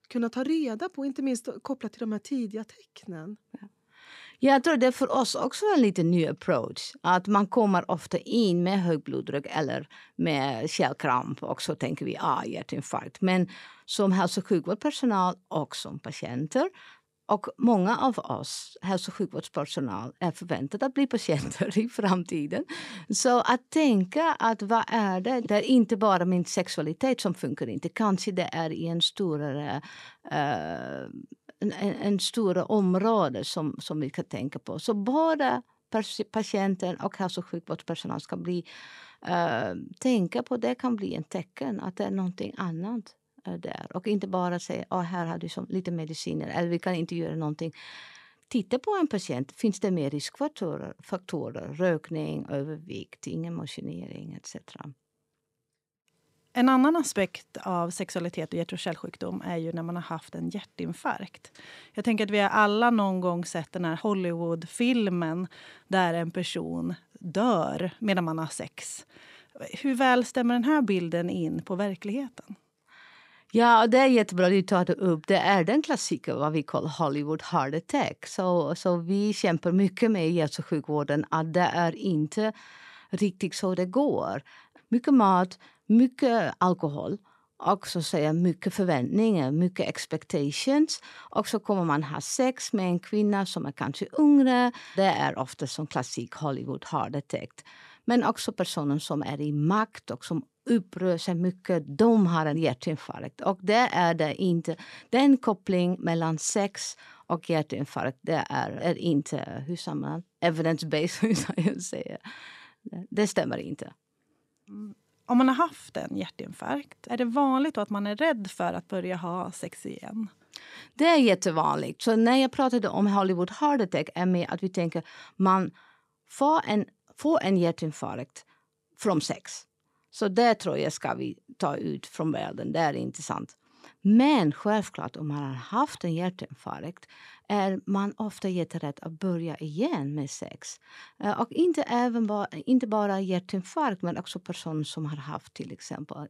kunna ta reda på, inte minst kopplat till de här tidiga tecknen? Ja. Ja, jag tror det är för oss också en liten ny approach. Att man kommer ofta in med hög blodtryck eller med källkramp. och så tänker vi, ja, ah, hjärtinfarkt. Men som hälso och sjukvårdspersonal och som patienter. Och många av oss hälso och sjukvårdspersonal är förväntade att bli patienter i framtiden. Så att tänka att vad är det? Det är inte bara min sexualitet som funkar, inte. Kanske det är i en större... Uh, en, en stora områden som, som vi kan tänka på. Så både pers- patienten och hälso och sjukvårdspersonal ska bli, uh, tänka på att det kan bli en tecken, att det är någonting annat uh, där. Och inte bara säga att oh, här har du som, lite mediciner eller vi kan inte göra någonting. Titta på en patient, finns det mer riskfaktorer? Faktorer? Rökning, övervikt, ingen motionering etc. En annan aspekt av sexualitet och hjärt-kärlsjukdom är ju när man har haft en hjärtinfarkt. Jag tänker att vi har alla någon gång sett den här Hollywood filmen där en person dör medan man har sex. Hur väl stämmer den här bilden in på verkligheten? Ja, Det är jättebra att du tar det upp. Det är en klassiker, Hollywood heart attack. Så, så vi kämpar mycket med hjärtsjukvården sjukvården att det är inte riktigt så det går. Mycket mat. Mycket alkohol och så säger mycket förväntningar, mycket expectations. Och så kommer man ha sex med en kvinna som är kanske ungre. yngre. Det är ofta som i Hollywood, det täckt. Men också personer som är i makt och som upprör sig mycket. De har en hjärtinfarkt. Och det är det inte. Den kopplingen mellan sex och hjärtinfarkt det är, är inte evidence-based. Det stämmer inte. Om man har haft en hjärtinfarkt, är det vanligt då att man är rädd för att börja ha sex igen? Det är jättevanligt. Så när jag pratade om Hollywood Heart Attack att att vi att man får en, får en hjärtinfarkt från sex. Så det tror jag ska vi ta ut från världen. Det är intressant. Men självklart, om man har haft en hjärtinfarkt är man ofta jätterädd att börja igen med sex. Och inte, även, inte bara hjärtinfarkt, men också personer som har haft till exempel